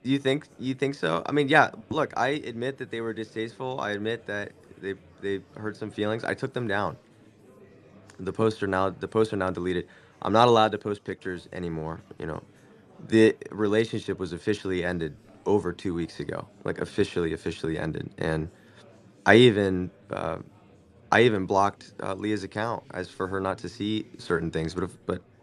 you think you think so? I mean, yeah. Look, I admit that they were distasteful. I admit that they they hurt some feelings. I took them down. The posts are now the posts are now deleted i'm not allowed to post pictures anymore you know the relationship was officially ended over two weeks ago like officially officially ended and i even uh i even blocked uh leah's account as for her not to see certain things but if, but